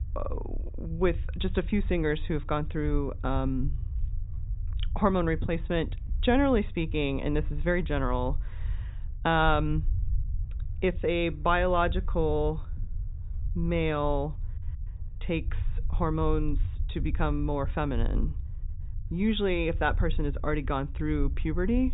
with just a few singers who have gone through um, hormone replacement. Generally speaking, and this is very general, um, if a biological male takes hormones to become more feminine. Usually, if that person has already gone through puberty,